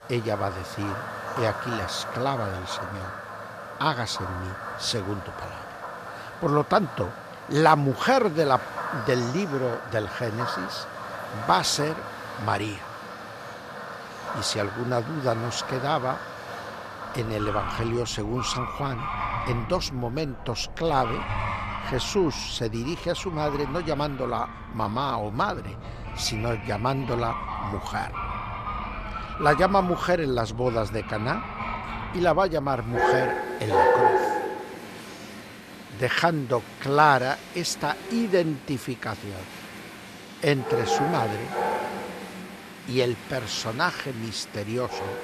ella va a decir, he aquí la esclava del Señor, hágase en mí según tu palabra. Por lo tanto, la mujer de la, del libro del Génesis va a ser María. Y si alguna duda nos quedaba, en el Evangelio según San Juan, en dos momentos clave, Jesús se dirige a su madre no llamándola mamá o madre, sino llamándola mujer. La llama mujer en las bodas de Caná y la va a llamar mujer en la cruz, dejando clara esta identificación entre su madre y el personaje misterioso